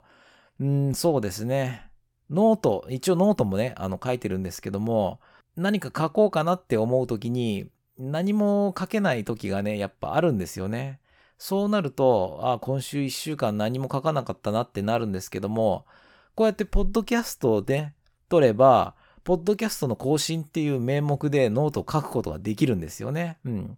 ん、そうですね。ノート、一応ノートもね、あの書いてるんですけども、何か書こうかなって思う時に何も書けない時がねやっぱあるんですよねそうなるとあ今週1週間何も書かなかったなってなるんですけどもこうやってポッドキャストで取ればポッドキャストの更新っていう名目でノートを書くことができるんですよね、うん